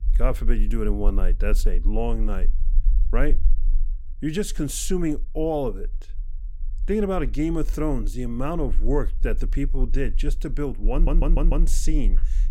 God forbid you do it in one night. That's a long night, right? You're just consuming all of it. Thinking about a Game of Thrones, the amount of work that the people did just to build one scene,